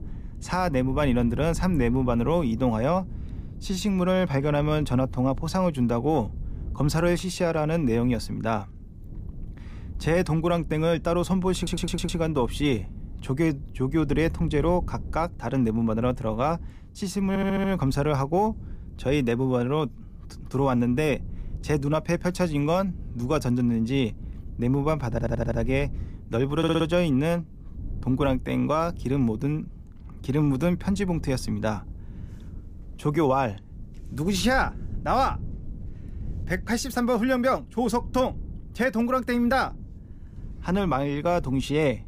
4내무반 인원들은 3내무반으로 이동하여 시식문을 발견하면 전화통화 포상을 준다고 검사를 실시하라는 내용이었습니다 제동그랑땡을 따로 선보 시간도 없이 조교, 조교들의 통제로 각각 다른 내부반으로 들어가 시식문 검사를 하고 저희 내부반으로 들어왔는데 제 눈앞에 펼쳐진 건 누가 던졌는지 내부반 바닥에 널브러져 있는 동그랑땡과 기름, 모든, 기름 묻은 편지 봉투였습니다 조교 왈누구시야 나와 183번 훈련병 조석통 제동굴랑 땡입니다. 하늘 망일과 동시에